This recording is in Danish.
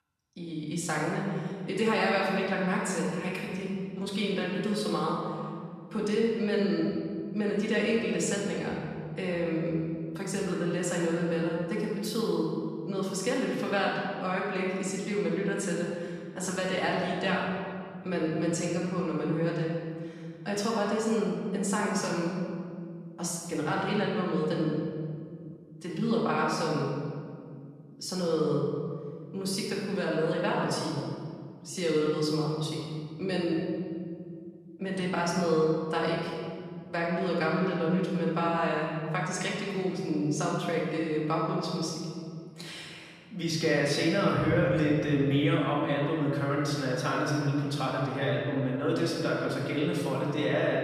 i, i sangene. Det har jeg i hvert fald ikke lagt mærke til. Jeg har ikke rigtig, måske endda lyttet så meget på det, men af men de der enkelte sætninger, øhm, for eksempel, The Less I Know The Better, det kan betyde noget forskelligt for hvert øjeblik i sit liv, man lytter til det. Altså, hvad det er lige der, man, man tænker på, når man hører det. Og jeg tror bare, det er sådan en sang, som også generelt hele albumet, den, det lyder bare som sådan noget musik, der kunne være lavet i hvert årti, siger jeg, uden at vide så meget om musik. Men, men, det er bare sådan noget, der ikke hverken lyder gammelt eller nyt, men bare er uh, faktisk rigtig god sådan, soundtrack, uh, baggrundsmusik. Vi skal senere høre lidt mere om albumet Currents, når jeg tegner sådan en lille portræt af det her album, men noget af det, som der gør sig gældende for det, det er,